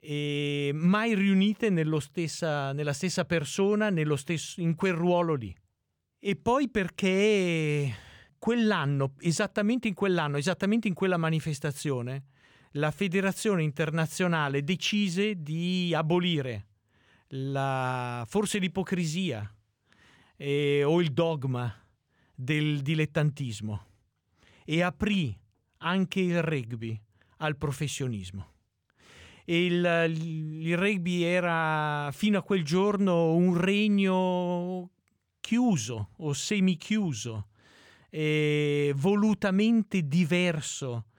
E mai riunite nello stessa, nella stessa persona, nello stesso, in quel ruolo lì. E poi perché quell'anno, esattamente in quell'anno, esattamente in quella manifestazione, la Federazione Internazionale decise di abolire la, forse l'ipocrisia eh, o il dogma del dilettantismo e aprì anche il rugby al professionismo. Il, il rugby era fino a quel giorno un regno chiuso o semi chiuso, e volutamente diverso